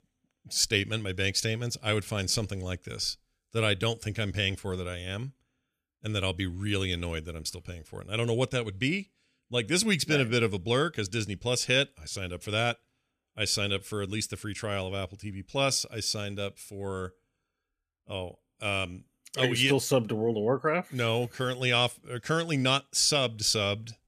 statement, my bank statements, I would find something like this that I don't think I'm paying for that I am, and that I'll be really annoyed that I'm still paying for it. And I don't know what that would be. Like this week's been a bit of a blur because Disney Plus hit. I signed up for that. I signed up for at least the free trial of Apple TV Plus. I signed up for, oh, um, are oh, you still yeah, subbed to World of Warcraft? No, currently off. Or currently not subbed. Subbed. Well,